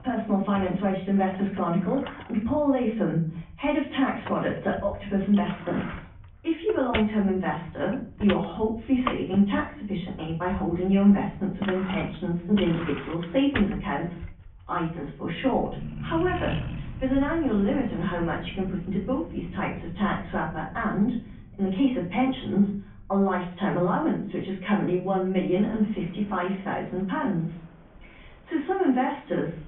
Personal Finance Writer at Investors Chronicle, and Paul Latham, Head of Tax Products at Octopus Investments. If you're a long term investor, you are hopefully saving tax efficiently by holding your investments within pensions and individual savings accounts, ISAs for short. However, there's an annual limit on how much you can put into both these types of tax wrapper and, in the case of pensions, a lifetime allowance, which is currently £1,055,000. so some investors,